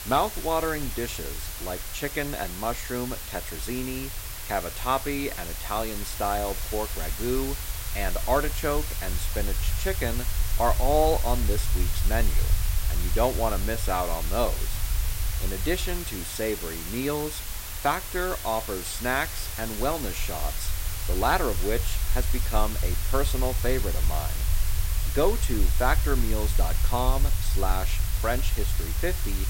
Mouthwatering dishes like chicken and mushroom tetrazzini, cavatappi and Italian-style pork ragu, and artichoke and spinach chicken are all on this week's menu and you don't want to miss out on those in addition to savory meals factor offers snacks and wellness shots the latter of which has become a personal favorite of mine go to factormeals.com slash frenchhistory50